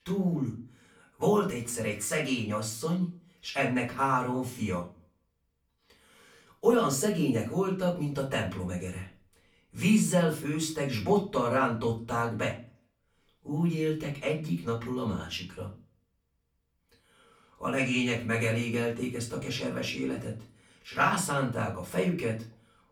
túl, volt egyszer egy szegény asszony, s ennek három fia. Olyan szegények voltak, mint a templomegere. Vízzel főztek, s bottal rántották be. Úgy éltek egyik napról a másikra a legények megelégelték ezt a keserves életet, s rászánták a fejüket,